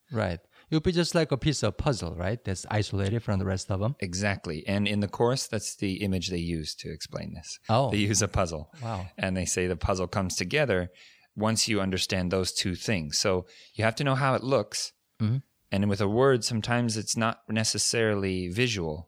Right. It would be just like a piece of puzzle, right? That's isolated from the rest of them. Exactly, and in the course, that's the image they use to explain this. Oh, they use a puzzle. Wow, and they say the puzzle comes together once you understand those two things. So you have to know how it looks, mm-hmm. and with a word, sometimes it's not necessarily visual.